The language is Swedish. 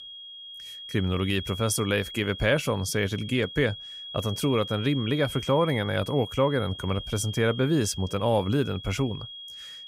Kriminologiprofessor Leif GW Persson säger till GP att han tror att den rimliga förklaringen är att åklagaren kommer att presentera bevis mot en avliden person.